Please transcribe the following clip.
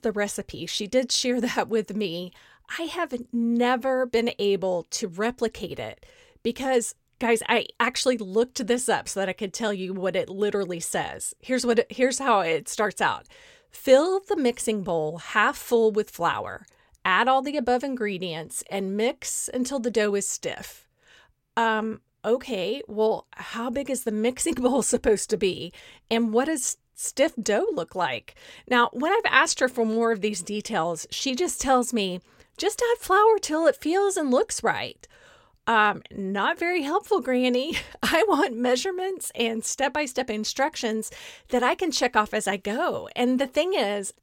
the recipe, she did share that with me, I have never been able to replicate it. Because guys, I actually looked this up so that I could tell you what it literally says. Here's what it, here's how it starts out. Fill the mixing bowl half full with flour, add all the above ingredients, and mix until the dough is stiff. Um, okay, well, how big is the mixing bowl supposed to be? And what does stiff dough look like? Now, when I've asked her for more of these details, she just tells me just add flour till it feels and looks right um not very helpful granny i want measurements and step by step instructions that i can check off as i go and the thing is